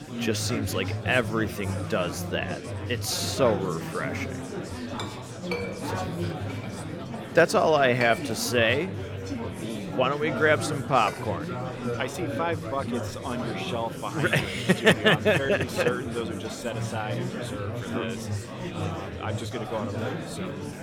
just seems like everything does that it's so refreshing so that's all i have to say why don't we grab some popcorn I see five buckets on your shelf behind right. you in the studio. I'm fairly certain those are just set aside and reserved for this. Right. Um, I'm just going to go out on a limb and assume.